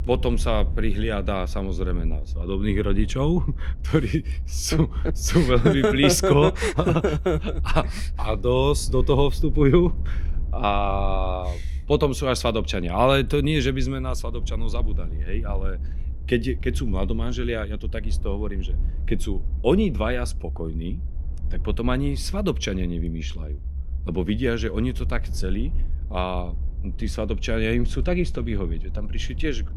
Potom sa prihliada samozrejme na svadobných rodičov, ktorí sú, sú veľmi blízko a, a, a, dosť do toho vstupujú. A potom sú aj svadobčania. Ale to nie, že by sme na svadobčanov zabudali. Hej? Ale keď, keď sú mladomáželia, ja to takisto hovorím, že keď sú oni dvaja spokojní, tak potom ani svadobčania nevymýšľajú. Lebo vidia, že oni to tak chceli a tí svadobčania im chcú takisto vyhovieť. Tam prišli tiež